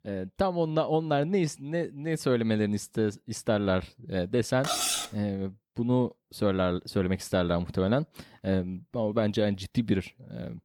E, tam onla onlar ne ne ne söylemelerini iste, isterler e, desen, e, bunu söyler söylemek isterler muhtemelen. E, ama bence yani ciddi bir e,